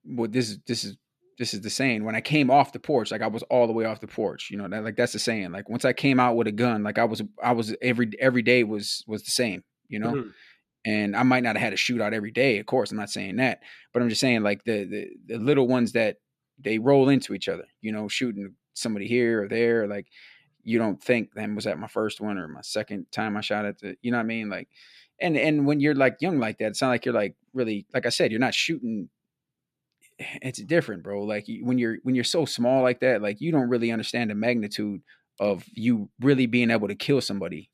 What well, this is, this is, this is the same. When I came off the porch, like I was all the way off the porch. You know, that, like that's the saying. Like once I came out with a gun, like I was, I was every every day was was the same. You know. Mm-hmm. And I might not have had a shootout every day, of course. I'm not saying that, but I'm just saying like the the the little ones that they roll into each other, you know, shooting somebody here or there, like you don't think then was that my first one or my second time I shot at the, you know what I mean? Like and and when you're like young like that, it's not like you're like really like I said, you're not shooting it's different, bro. Like when you're when you're so small like that, like you don't really understand the magnitude of you really being able to kill somebody.